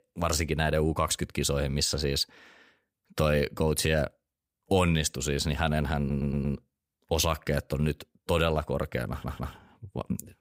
varsinkin näiden U20-kisoihin, missä siis toi coachia onnistui, siis, niin hänenhän osakkeet on nyt todella korkeana.